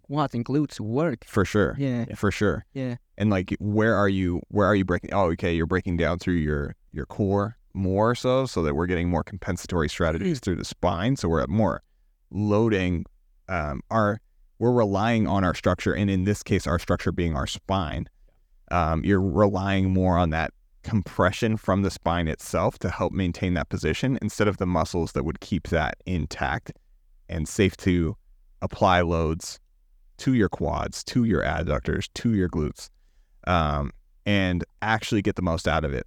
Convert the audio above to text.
quads and glutes work for sure, yeah, for sure, yeah. And like, where are you? Where are you breaking? Oh, okay, you're breaking down through your your core more so, so that we're getting more compensatory strategies mm. through the spine, so we're at more loading um, our we're relying on our structure. And in this case, our structure being our spine, um, you're relying more on that compression from the spine itself to help maintain that position instead of the muscles that would keep that intact and safe to apply loads to your quads, to your adductors, to your glutes, um, and actually get the most out of